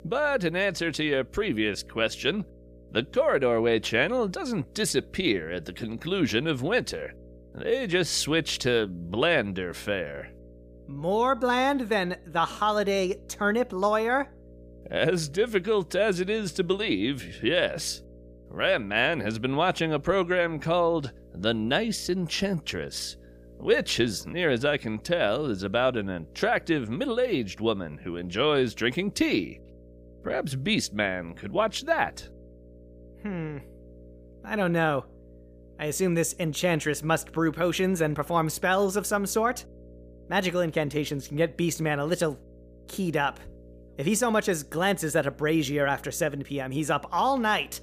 But in answer to your previous question, the corridorway channel doesn't disappear at the conclusion of winter. They just switch to blander fare. More bland than the holiday turnip lawyer? As difficult as it is to believe, yes. Ram Man has been watching a program called The Nice Enchantress, which, as near as I can tell, is about an attractive middle aged woman who enjoys drinking tea. Perhaps beastman could watch that. Hmm. I don't know. I assume this enchantress must brew potions and perform spells of some sort? Magical incantations can get beastman a little keyed up. If he so much as glances at a brazier after 7 p.m. he's up all night.